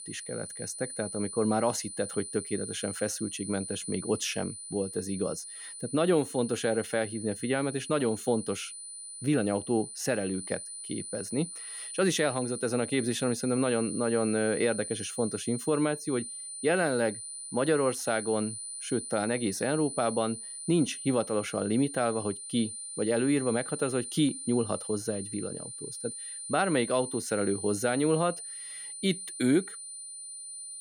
is keletkeztek, tehát amikor már azt hitted, hogy tökéletesen feszültségmentes, még ott sem volt ez igaz. Tehát nagyon fontos erre felhívni a figyelmet, és nagyon fontos villanyautó szerelőket képezni. És az is elhangzott ezen a képzésen, ami szerintem nagyon, nagyon érdekes és fontos információ, hogy jelenleg Magyarországon, sőt talán egész Európában nincs hivatalosan limitálva, hogy ki vagy előírva meghatározza, hogy ki nyúlhat hozzá egy villanyautóhoz. Tehát bármelyik autószerelő hozzá nyúlhat, itt ők,